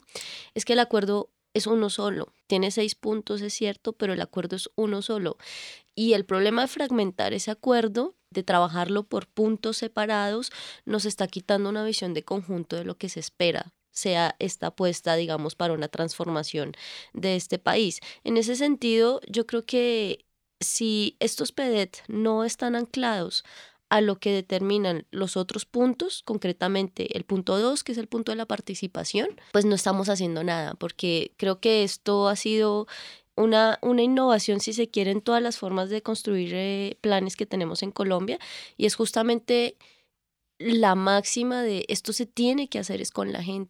es que el acuerdo es uno solo. Tiene seis puntos, es cierto, pero el acuerdo es uno solo. Y el problema de fragmentar ese acuerdo, de trabajarlo por puntos separados, nos está quitando una visión de conjunto de lo que se espera, sea esta apuesta, digamos, para una transformación de este país. En ese sentido, yo creo que si estos PEDET no están anclados, a lo que determinan los otros puntos, concretamente el punto 2, que es el punto de la participación, pues no estamos haciendo nada, porque creo que esto ha sido una, una innovación, si se quiere, en todas las formas de construir eh, planes que tenemos en Colombia, y es justamente... La máxima de esto se tiene que hacer es con la